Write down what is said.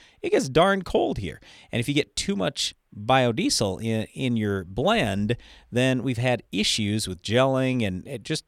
It gets darn cold here. And if you get too much, Biodiesel in in your blend, then we've had issues with gelling and just